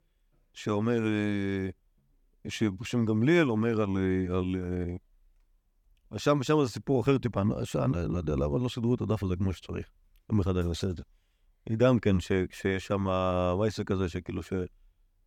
שאומר... ששם גמליאל אומר על... שם זה סיפור אחר טיפה, אני לא יודע למה, לא סידרו את הדף הזה כמו שצריך. גם כן, שיש שם וייסק הזה, שכאילו ש...